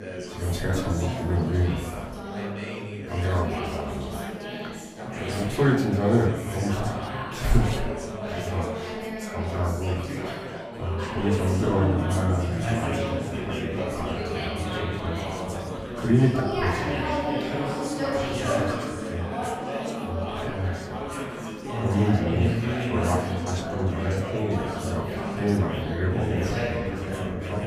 지금 제가 잠못 드는 이유입니다. 감사합니다. 이렇게 목소리 칭찬은 너무 좋아요, 기분이 좋아요. 그래서 감사하고 아곤이 잠들어 있는 사랑하는 두 아이들과 아내를 바라보며 한참 서 있었습니다. 이 그림이 딱 그려지네요. 어떻게 딱서 있었을지 오늘 또 수고하셨어요. 강민진님저약 40분 전에 생일이었어요. 생일 마무리를 원디 라디오로 하게 되어서